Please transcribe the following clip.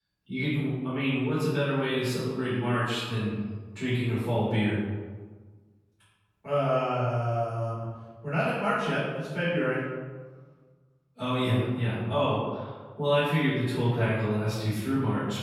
You can. I mean, what's a better way to celebrate March than drinking a fall beer? Um, we're not in March yet. It's February. Oh yeah, yeah. Oh, well. I figured the twelve pack will last you through March,